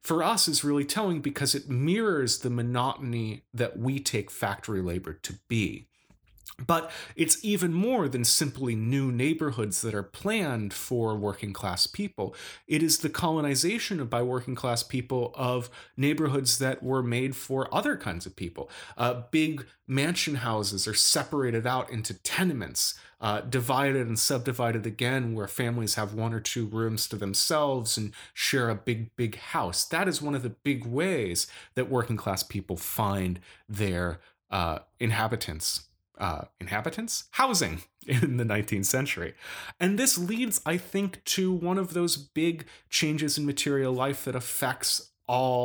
for us is really telling because it mirrors the monotony that we take factory labor to be. But it's even more than simply new neighborhoods that are planned for working class people. It is the colonization of, by working class people of neighborhoods that were made for other kinds of people. Uh, big mansion houses are separated out into tenements, uh, divided and subdivided again, where families have one or two rooms to themselves and share a big, big house. That is one of the big ways that working class people find their uh, inhabitants. Uh, inhabitants housing in the 19th century and this leads I think to one of those big changes in material life that affects